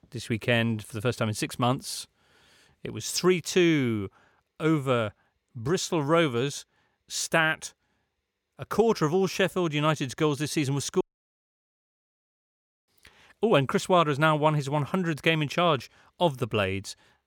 this weekend for the first time in six months. It was 3 2 over Bristol Rovers. Stat a quarter of all Sheffield United's goals this season were scored you go. Oh, and Chris Wilder has now won his 100th game in charge of the Blades